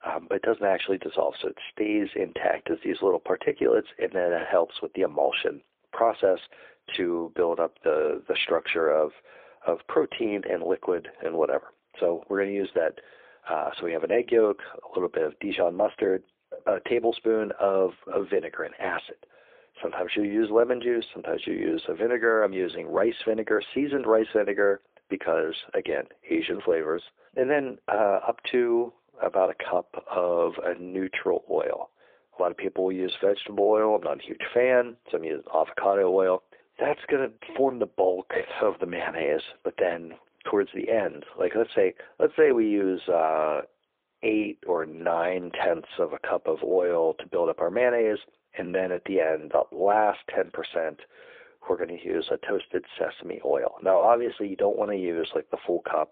um, but it doesn't actually dissolve. So it stays intact as these little particulates. And then it helps with the emulsion process. To build up the, the structure of, of protein and liquid and whatever. So, we're gonna use that. Uh, so, we have an egg yolk, a little bit of Dijon mustard, a tablespoon of, of vinegar and acid. Sometimes you use lemon juice, sometimes you use a vinegar. I'm using rice vinegar, seasoned rice vinegar, because again, Asian flavors. And then uh, up to about a cup of a neutral oil. A lot of people will use vegetable oil. I'm not a huge fan, so I'm using avocado oil. That's gonna form the bulk of the mayonnaise, but then towards the end, like let's say let's say we use uh, eight or nine tenths of a cup of oil to build up our mayonnaise. and then at the end, the last ten percent, we're gonna use a toasted sesame oil. Now obviously, you don't want to use like the full cup